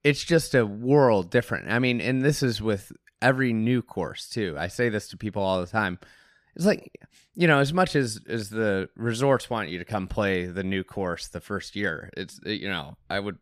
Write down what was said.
it's just a world different i mean and this is with every new course too i say this to people all the time it's like you know as much as as the resorts want you to come play the new course the first year it's you know i would